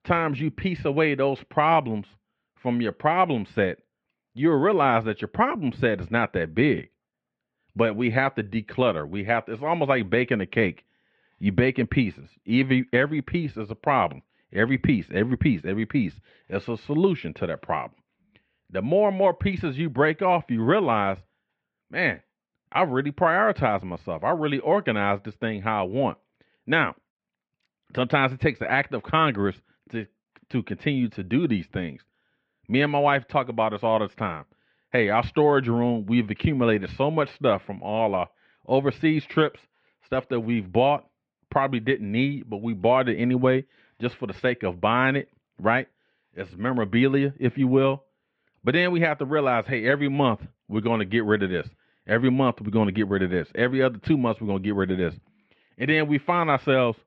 times you piece away those problems from your problem set you'll realize that your problem set is not that big but we have to declutter we have to, it's almost like baking a cake you bake in pieces every every piece is a problem every piece every piece every piece is a solution to that problem the more and more pieces you break off, you realize, man, I've really prioritized myself. I really organized this thing how I want. Now, sometimes it takes the act of Congress to, to continue to do these things. Me and my wife talk about this all this time. Hey, our storage room, we've accumulated so much stuff from all our overseas trips, stuff that we've bought, probably didn't need, but we bought it anyway just for the sake of buying it, right? It's memorabilia, if you will. But then we have to realize hey, every month we're going to get rid of this. Every month we're going to get rid of this. Every other two months we're going to get rid of this. And then we find ourselves,